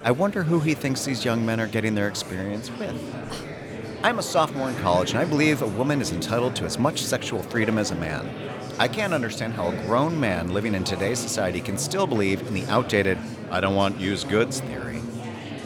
I wonder who he thinks these young men are getting their experience with. I'm a sophomore in college, and I believe a woman is entitled to as much sexual freedom as a man. I can't understand how a grown man living in today's society can still believe in the outdated, I don't want used goods theory.